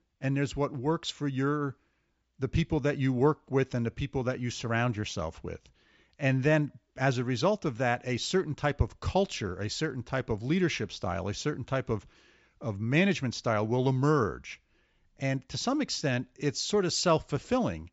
and there's what works for your the people that you work with and the people that you surround yourself with. And then as a result of that, a certain type of culture, a certain type of leadership style, a certain type of, of management style will emerge. And to some extent, it's sort of self fulfilling